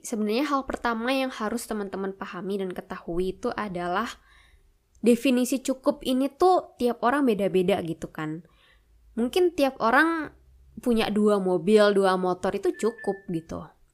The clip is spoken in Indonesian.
sebenarnya hal pertama yang harus teman-teman pahami dan ketahui itu adalah Definisi cukup ini tuh tiap orang beda-beda gitu kan. Mungkin tiap orang punya dua mobil, dua motor itu cukup gitu.